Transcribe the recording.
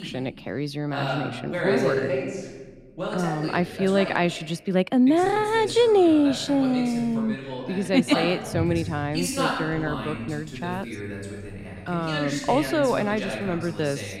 it carries your imagination forward. Um, I feel like I should just be like imagination because I say it so many times, like during our book nerd chats. Um, also, and I just remembered this,